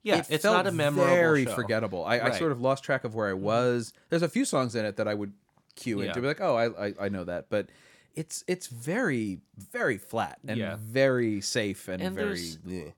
Yeah, it it's felt not a memorable Very show. forgettable. I, right. I sort of lost track of where I was. Mm-hmm. There's a few songs in it that I would cue yeah. into and be like oh I I, I know that but. It's it's very very flat and yeah. very safe and, and very